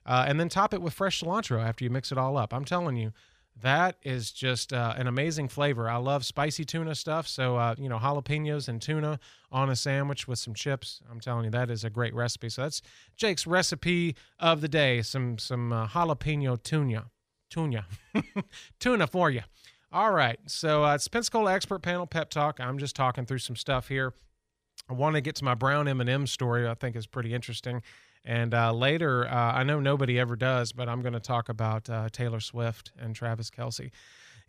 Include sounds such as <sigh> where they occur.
uh, and then top it with fresh cilantro after you mix it all up. I'm telling you that is just uh, an amazing flavor. I love spicy tuna stuff. So uh, you know, jalapenos and tuna on a sandwich with some chips. I'm telling you, that is a great recipe. So that's Jake's recipe of the day. Some some uh, jalapeno tuna, tuna, <laughs> tuna for you. All right. So uh, it's Pensacola expert panel pep talk. I'm just talking through some stuff here. I want to get to my brown M M&M and M story. I think is pretty interesting and uh, later uh, I know nobody ever does but I'm going to talk about uh, Taylor Swift and Travis Kelsey